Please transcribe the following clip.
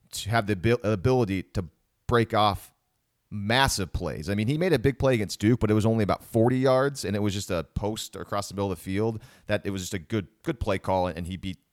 to have the ability to break off massive plays. I mean, he made a big play against Duke, but it was only about 40 yards, and it was just a post across the middle of the field that it was just a good, good play call, and he